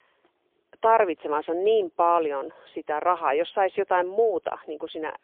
tarvitsemansa niin paljon sitä rahaa, jos saisi jotain muuta niin kuin siinä